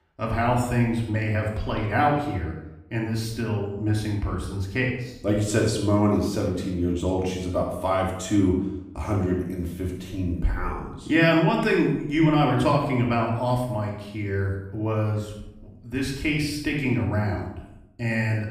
of how things may have played out here in this still missing person's case like you said simone is 17 years old she's about five to 115 pounds. yeah and one thing you and i were talking about off-mic here was this case sticking around and